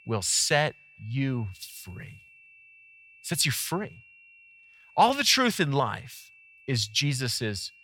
will set you free. It sets you free. All the truth in life is Jesus'